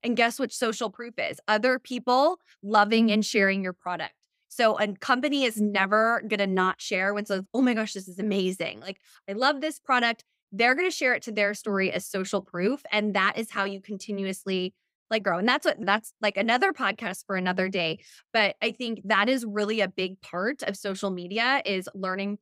And guess what social proof is? Other people loving and sharing your product. So a company is never gonna not share when it says, like, "Oh my gosh, this is amazing! Like I love this product." They're gonna share it to their story as social proof, and that is how you continuously like grow. And that's what that's like another podcast for another day. But I think that is really a big part of social media is learning